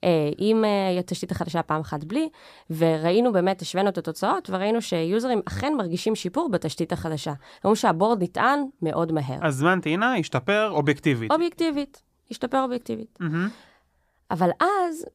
אה, עם התשתית אה, החדשה, פעם אחת בלי, וראינו באמת, השווינו את התוצאות, וראינו שיוזרים אכן מרגישים שיפור בתשתית החדשה. הם אמרו שהבורד נטען מאוד מהר. אז זמן טעינה השתפר אובייקטיבית. אובייקטיבית, השתפר אובייקטיבית. Mm-hmm. אבל אז